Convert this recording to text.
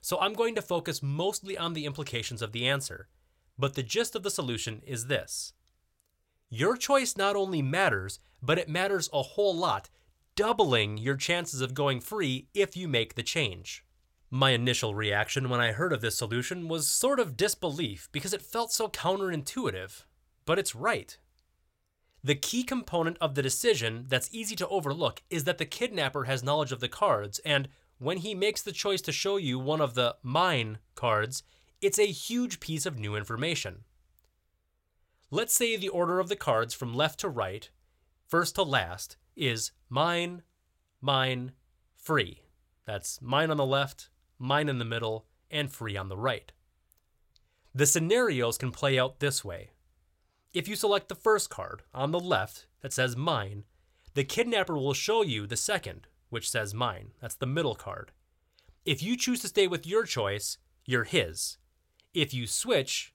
so i'm going to focus mostly on the implications of the answer but the gist of the solution is this your choice not only matters but it matters a whole lot Doubling your chances of going free if you make the change. My initial reaction when I heard of this solution was sort of disbelief because it felt so counterintuitive, but it's right. The key component of the decision that's easy to overlook is that the kidnapper has knowledge of the cards, and when he makes the choice to show you one of the mine cards, it's a huge piece of new information. Let's say the order of the cards from left to right, first to last, is Mine, mine, free. That's mine on the left, mine in the middle, and free on the right. The scenarios can play out this way. If you select the first card on the left that says mine, the kidnapper will show you the second, which says mine. That's the middle card. If you choose to stay with your choice, you're his. If you switch,